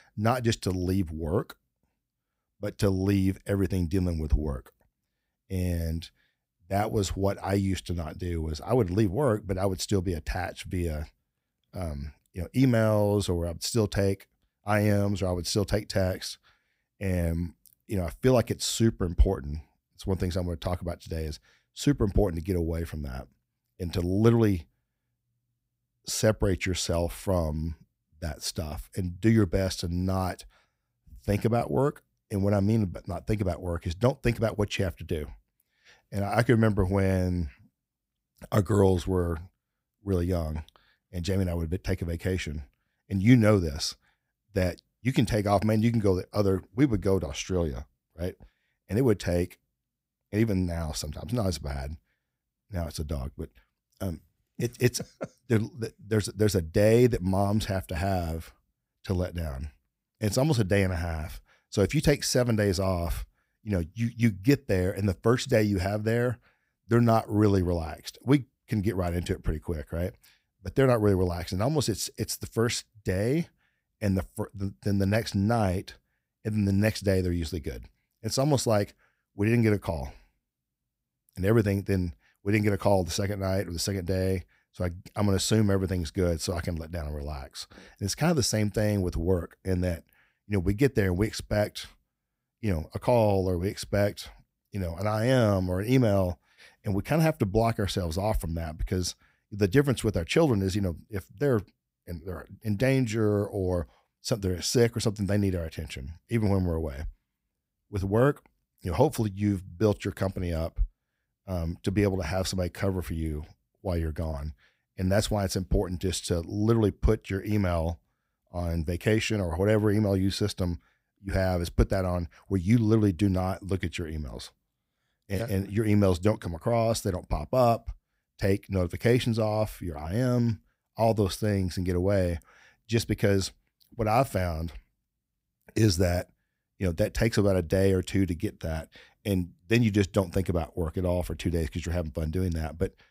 not just to leave work, but to leave everything dealing with work, and that was what I used to not do was I would leave work, but I would still be attached via. Um, you know, emails, or I would still take IMs, or I would still take text, and you know, I feel like it's super important. It's one of the things I'm going to talk about today is super important to get away from that and to literally separate yourself from that stuff and do your best to not think about work. And what I mean by not think about work is don't think about what you have to do. And I can remember when our girls were really young and jamie and i would take a vacation and you know this that you can take off man you can go the other we would go to australia right and it would take and even now sometimes not as bad now it's a dog but um, it, it's there, there's, there's a day that moms have to have to let down and it's almost a day and a half so if you take seven days off you know you you get there and the first day you have there they're not really relaxed we can get right into it pretty quick right but they're not really relaxing. Almost, it's it's the first day, and the then the next night, and then the next day, they're usually good. It's almost like we didn't get a call, and everything. Then we didn't get a call the second night or the second day, so I I'm gonna assume everything's good, so I can let down and relax. And it's kind of the same thing with work in that you know we get there and we expect you know a call or we expect you know an IM or an email, and we kind of have to block ourselves off from that because. The difference with our children is, you know, if they're in, they're in danger or something, they're sick or something, they need our attention. Even when we're away with work, you know, hopefully you've built your company up um, to be able to have somebody cover for you while you're gone. And that's why it's important just to literally put your email on vacation or whatever email you system you have is put that on where you literally do not look at your emails and, sure. and your emails don't come across. They don't pop up. Take notifications off your IM, all those things, and get away. Just because what I've found is that, you know, that takes about a day or two to get that. And then you just don't think about work at all for two days because you're having fun doing that. But